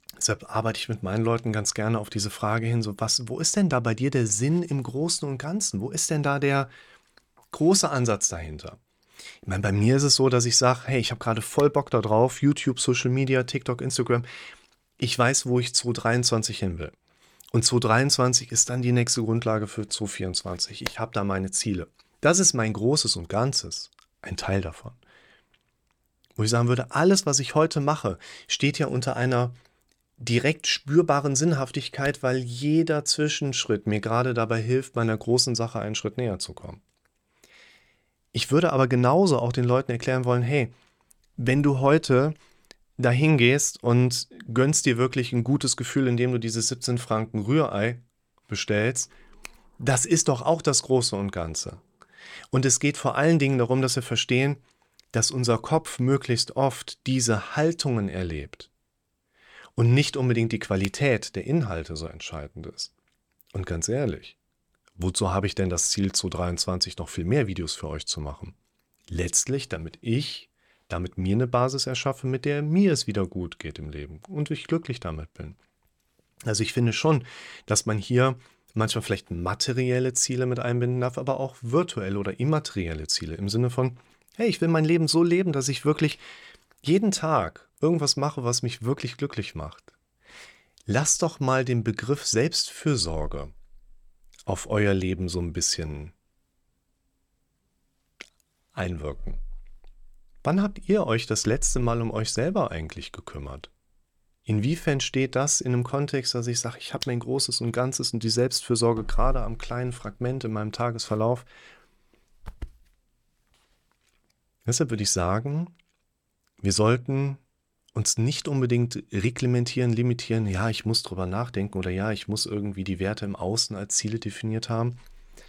Deshalb arbeite ich mit meinen Leuten ganz gerne auf diese Frage hin. So was, wo ist denn da bei dir der Sinn im Großen und Ganzen? Wo ist denn da der große Ansatz dahinter? Ich meine, bei mir ist es so, dass ich sage, hey, ich habe gerade voll Bock da drauf, YouTube, Social Media, TikTok, Instagram. Ich weiß, wo ich 2023 hin will. Und 2023 ist dann die nächste Grundlage für 2024. Ich habe da meine Ziele. Das ist mein Großes und Ganzes, ein Teil davon. Wo ich sagen würde, alles, was ich heute mache, steht ja unter einer... Direkt spürbaren Sinnhaftigkeit, weil jeder Zwischenschritt mir gerade dabei hilft, meiner großen Sache einen Schritt näher zu kommen. Ich würde aber genauso auch den Leuten erklären wollen, hey, wenn du heute dahin gehst und gönnst dir wirklich ein gutes Gefühl, indem du dieses 17 Franken Rührei bestellst, das ist doch auch das Große und Ganze. Und es geht vor allen Dingen darum, dass wir verstehen, dass unser Kopf möglichst oft diese Haltungen erlebt. Und nicht unbedingt die Qualität der Inhalte so entscheidend ist. Und ganz ehrlich, wozu habe ich denn das Ziel, 2023 noch viel mehr Videos für euch zu machen? Letztlich, damit ich, damit mir eine Basis erschaffe, mit der mir es wieder gut geht im Leben und ich glücklich damit bin. Also, ich finde schon, dass man hier manchmal vielleicht materielle Ziele mit einbinden darf, aber auch virtuelle oder immaterielle Ziele im Sinne von, hey, ich will mein Leben so leben, dass ich wirklich jeden Tag. Irgendwas mache, was mich wirklich glücklich macht. Lasst doch mal den Begriff Selbstfürsorge auf euer Leben so ein bisschen einwirken. Wann habt ihr euch das letzte Mal um euch selber eigentlich gekümmert? Inwiefern steht das in einem Kontext, dass ich sage, ich habe mein Großes und Ganzes und die Selbstfürsorge gerade am kleinen Fragment in meinem Tagesverlauf? Deshalb würde ich sagen, wir sollten, uns nicht unbedingt reglementieren, limitieren, ja, ich muss drüber nachdenken oder ja, ich muss irgendwie die Werte im Außen als Ziele definiert haben.